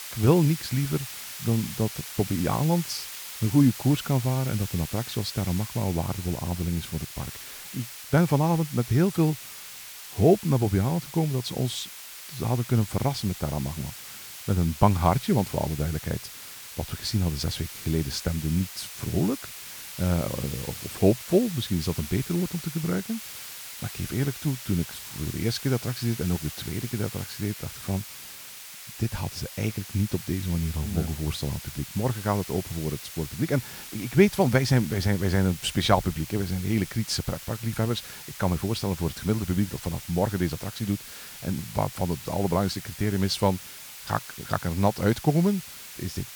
wil niks liever dan dat Bobbejaanland een goede koers kan varen en dat een attractie als Terra Magma een waardevolle aanvulling is voor het park. Ik ben vanavond met heel veel hoop naar Bobbejaanland gekomen dat ze ons hadden kunnen verrassen met Terra Magma. Met een bang hartje, want voor alle duidelijkheid, wat we gezien hadden zes weken geleden stemde niet vrolijk eh, of, of hoopvol. Misschien is dat een beter woord om te gebruiken. Maar ik geef eerlijk toe, toen ik voor de eerste keer de attractie deed en ook de tweede keer de attractie deed, dacht ik van, dit hadden ze eigenlijk niet op deze manier al mogen ja. voorstellen aan het publiek. Morgen gaat het open voor het, voor het publiek. En ik weet van, wij zijn, wij zijn, wij zijn een speciaal publiek. Hè? Wij zijn hele kritische pretparkliefhebbers. Ik kan me voorstellen voor het gemiddelde publiek dat vanaf morgen deze attractie doet. En waarvan het allerbelangrijkste criterium is van, ga ik, ga ik er nat uitkomen? Is dit